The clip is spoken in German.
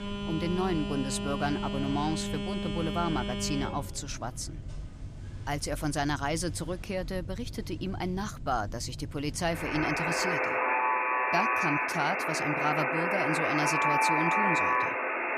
um den neuen Bundesbürgern Abonnements für bunte Boulevardmagazine aufzuschwatzen. Als er von seiner Reise zurückkehrte, berichtete ihm ein Nachbar, dass sich die Polizei für ihn interessierte. Bergkamp tat, was ein braver Bürger in so einer Situation tun sollte.